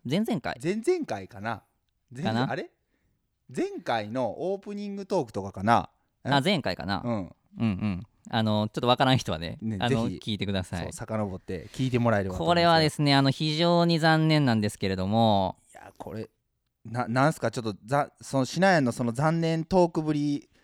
前々回前々回かな前れ前回のオープニングトークとかかなあ前回かな、うん、うんうんうんあのちょっとわからん人はね、ねぜひ聞いてください、さかのぼって、聞いてもらえればこれはですね、あの非常に残念なんですけれども、いやこれな、なんすか、ちょっとざ、品その,しなやんのその残念トークぶり